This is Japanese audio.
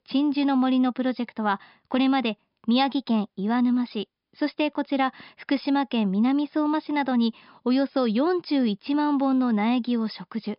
鎮珠の森のプロジェクトはこれまで宮城県岩沼市そしてこちら福島県南相馬市などにおよそ41万本の苗木を植樹